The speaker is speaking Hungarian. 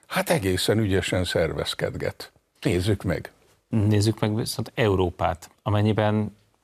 hát egészen ügyesen szervezkedget. Nézzük meg. Nézzük meg viszont Európát, amennyiben